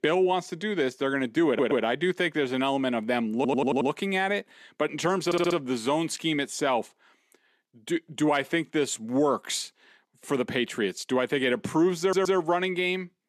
Bill wants to do this, they're going to do it. I do think there's an element of them looking at it. But in terms of the zone scheme itself, do, do I think this works for the Patriots? Do I think it approves their running game?